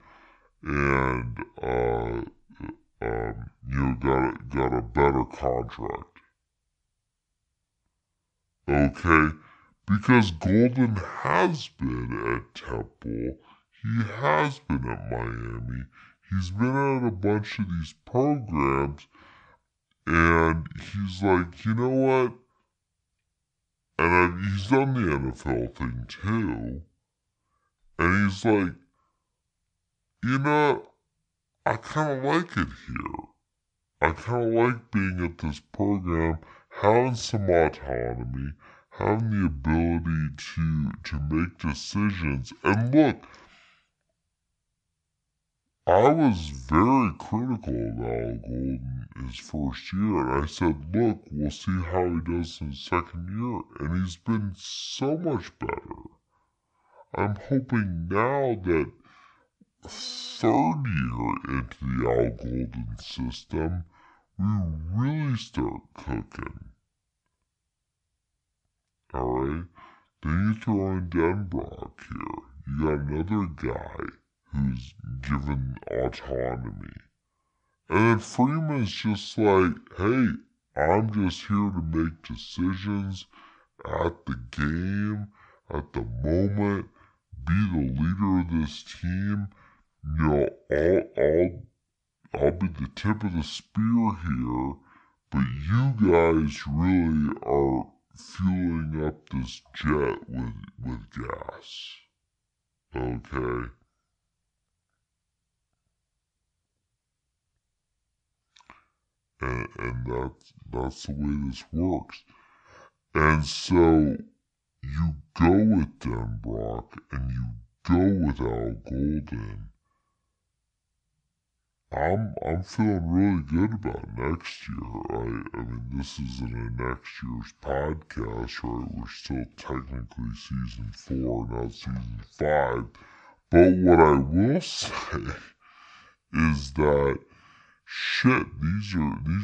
and uh um you know got a got a better contract. Okay because golden has been at temple he has been at miami he's been at a bunch of these programs and he's like you know what and I've, he's done the nfl thing too and he's like you know what i kind of like it here i kind of like being at this program having some autonomy having the ability to to make decisions and look i was very critical of al golden his first year and i said look we'll see how he does in his second year and he's been so much better i'm hoping now that third year into the Al golden system we really start cooking. all right then you throw in Denbrock here you got another guy who's given autonomy and then Freeman's just like hey I'm just here to make decisions at the game at the moment be the leader of this team you know I'll I'll, I'll be the tip of the spear here but you guys really are fueling up this jet with with gas okay? And, and that's that's the way this works, and so you go with Denbrock and you go with Al Golden. I'm, I'm feeling really good about next year. I, I mean this isn't a next year's podcast, right? We're still technically season four, not season five. But what I will say is that shit. These are